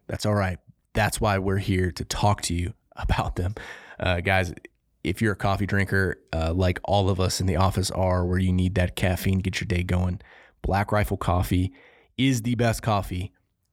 That's all right. That's why we're here to talk to you about them. Uh, guys, if you're a coffee drinker, uh, like all of us in the office are, where you need that caffeine to get your day going, Black Rifle Coffee is the best coffee,